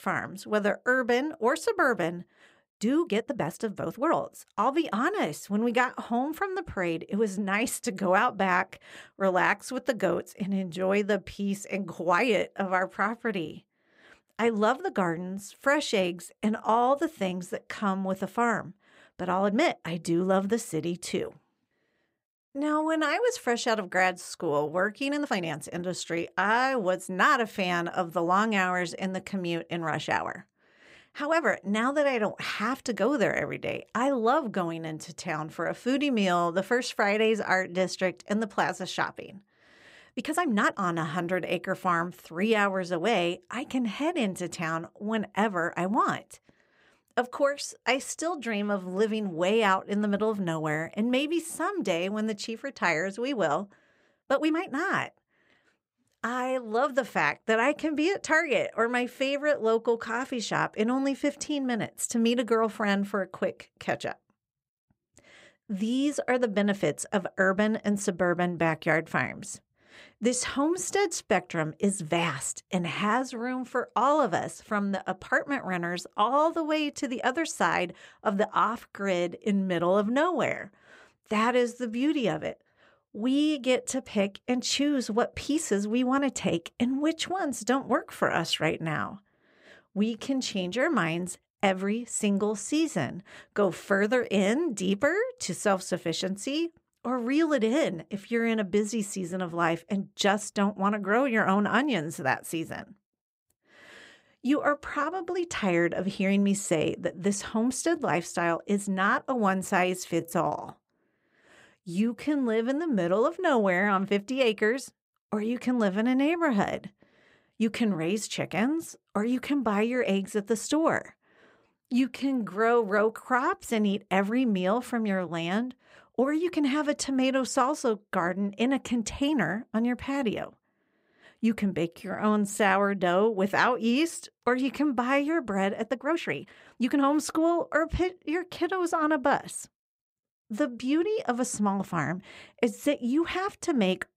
farms, whether urban or suburban, do get the best of both worlds. I'll be honest, when we got home from the parade, it was nice to go out back, relax with the goats, and enjoy the peace and quiet of our property. I love the gardens, fresh eggs, and all the things that come with a farm. But I'll admit, I do love the city too now when i was fresh out of grad school working in the finance industry i was not a fan of the long hours in the commute in rush hour however now that i don't have to go there every day i love going into town for a foodie meal the first fridays art district and the plaza shopping because i'm not on a hundred acre farm three hours away i can head into town whenever i want of course, I still dream of living way out in the middle of nowhere, and maybe someday when the chief retires, we will, but we might not. I love the fact that I can be at Target or my favorite local coffee shop in only 15 minutes to meet a girlfriend for a quick catch up. These are the benefits of urban and suburban backyard farms. This homestead spectrum is vast and has room for all of us from the apartment renters all the way to the other side of the off-grid in middle of nowhere. That is the beauty of it. We get to pick and choose what pieces we want to take and which ones don't work for us right now. We can change our minds every single season. Go further in, deeper to self-sufficiency. Or reel it in if you're in a busy season of life and just don't wanna grow your own onions that season. You are probably tired of hearing me say that this homestead lifestyle is not a one size fits all. You can live in the middle of nowhere on 50 acres, or you can live in a neighborhood. You can raise chickens, or you can buy your eggs at the store. You can grow row crops and eat every meal from your land. Or you can have a tomato salsa garden in a container on your patio. You can bake your own sourdough without yeast or you can buy your bread at the grocery. You can homeschool or put your kiddos on a bus. The beauty of a small farm is that you have to make